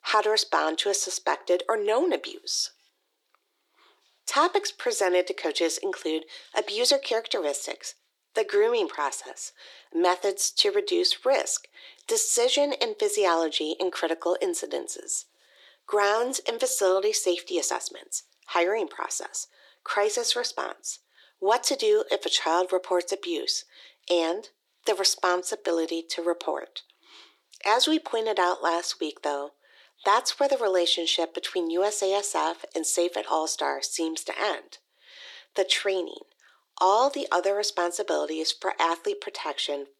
how to respond to a suspected or known abuse. Topics presented to coaches include abuser characteristics, the grooming process, methods to reduce risk, decision and physiology in critical incidences, grounds and facility safety assessments, hiring process, crisis response, what to do if a child reports abuse, and the responsibility to report. As we pointed out last week, though, that's where the relationship between USASF and Safe at All Star seems to end. The training, all the other responsibilities for athlete protection,